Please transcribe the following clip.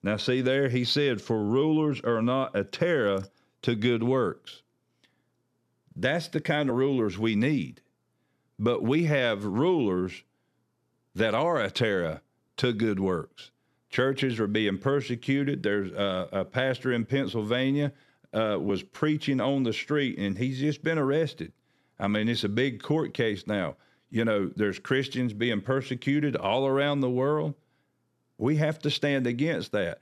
now see there he said for rulers are not a terror to good works that's the kind of rulers we need but we have rulers that are a terror to good works churches are being persecuted there's a, a pastor in pennsylvania uh, was preaching on the street and he's just been arrested i mean it's a big court case now you know there's christians being persecuted all around the world we have to stand against that.